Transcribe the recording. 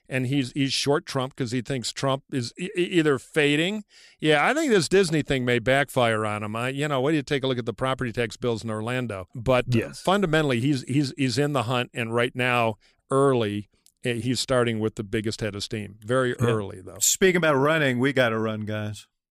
and he's he's short Trump cuz he thinks Trump is e- either fading yeah i think this disney thing may backfire on him I, you know what do you take a look at the property tax bills in Orlando but yes. fundamentally he's, he's he's in the hunt and right now early he's starting with the biggest head of steam very early yeah. though speaking about running we got to run guys